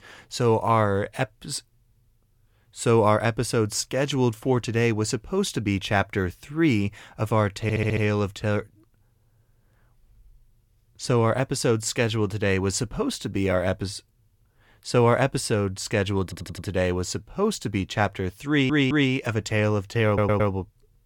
so our eps so, our episode scheduled for today was supposed to be chapter three of our tale of terror. So, our episode scheduled today was supposed to be our episode. So, our episode scheduled today was supposed to be chapter three of a tale of terrible.